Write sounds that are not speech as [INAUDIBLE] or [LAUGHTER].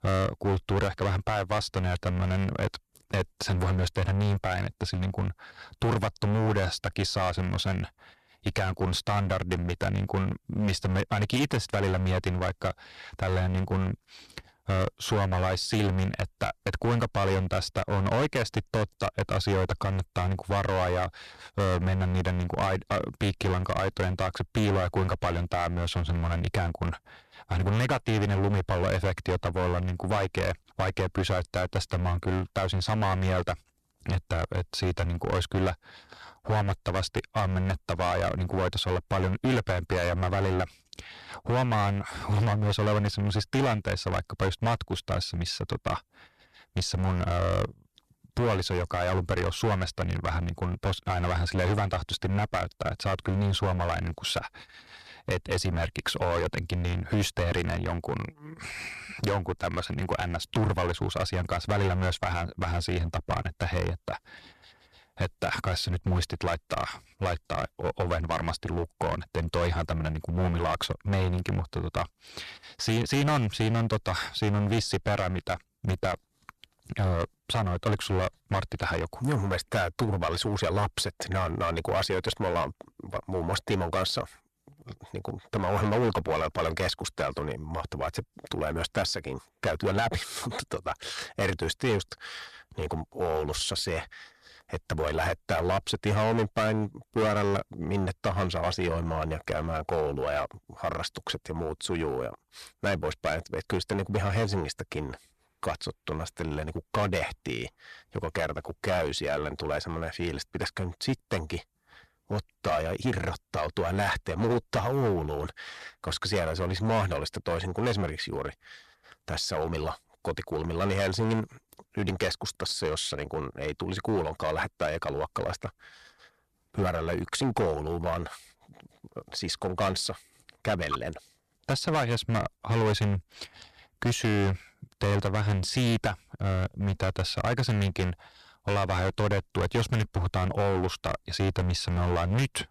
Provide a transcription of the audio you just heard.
kulttuuri ehkä vähän päinvastainen ja tämmöinen, että et sen voi myös tehdä niin päin, että sillä niin turvattomuudestakin saa semmoisen ikään kuin standardin, mitä, niin kun, mistä me ainakin itse välillä mietin, vaikka tälleen niin kuin, Suomalais silmin, että, että kuinka paljon tästä on oikeasti totta, että asioita kannattaa niinku varoa ja ö, mennä niiden niinku ai, ä, piikkilanka-aitojen taakse piiloa, ja kuinka paljon tämä myös on semmoinen ikään kuin äh, niinku negatiivinen lumipalloefekti, jota voi olla niinku vaikea, vaikea pysäyttää. Ja tästä mä oon kyllä täysin samaa mieltä, että, että siitä niinku olisi kyllä huomattavasti ammennettavaa ja niin kuin voitaisiin olla paljon ylpeämpiä ja mä välillä huomaan, huomaan myös olevani sellaisissa tilanteissa vaikkapa just matkustaessa, missä, tota, missä mun ö, puoliso, joka ei alun perin ole Suomesta, niin, vähän niin aina vähän silleen hyvän tahtoisesti näpäyttää, että sä oot kyllä niin suomalainen kuin sä. Että esimerkiksi ole jotenkin niin hysteerinen jonkun, jonkun tämmöisen niin ns-turvallisuusasian kanssa. Välillä myös vähän, vähän siihen tapaan, että hei, että että kai sä nyt muistit laittaa, laittaa oven varmasti lukkoon. Että ei nyt ole ihan tämmöinen niinku muumilaakso meininki, mutta tota, siinä, siin on, siin on tota, siin on vissi perä, mitä, mitä ö, sanoit. Oliko sulla Martti tähän joku? Joo, mun mielestä tämä turvallisuus ja lapset, nämä on, nämä on niinku asioita, joista me ollaan muun muassa Timon kanssa niinku tämä ohjelma ulkopuolella paljon keskusteltu, niin mahtavaa, että se tulee myös tässäkin käytyä läpi, [LAUGHS] mutta tota, erityisesti just niinku Oulussa se, että voi lähettää lapset ihan omin päin pyörällä minne tahansa asioimaan ja käymään koulua ja harrastukset ja muut sujuu ja näin poispäin. Kyllä, kuin ihan Helsingistäkin katsottuna sitten kadehtii, joka kerta kun käy siellä, tulee semmoinen fiilis, että pitäisikö nyt sittenkin ottaa ja irrottautua ja lähteä muuttaa ouluun, koska siellä se olisi mahdollista toisin kuin esimerkiksi juuri tässä omilla kotikulmillani niin Helsingin ydinkeskustassa, jossa niin kun ei tulisi kuulonkaan lähettää ekaluokkalaista pyörällä yksin kouluun, vaan siskon kanssa kävellen. Tässä vaiheessa mä haluaisin kysyä teiltä vähän siitä, mitä tässä aikaisemminkin ollaan vähän jo todettu, että jos me nyt puhutaan Oulusta ja siitä, missä me ollaan nyt